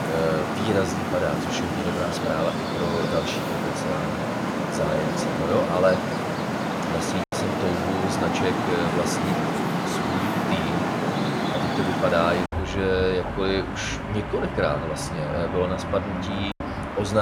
výrazně padá, což je hodně dobrá zpráva i pro další potenciální zájemce. No jo, ale nastínil jsem touhu značek vlastnit svůj tým, a teď to vypadá, jirko, že už několikrát vlastně bylo na spadnutí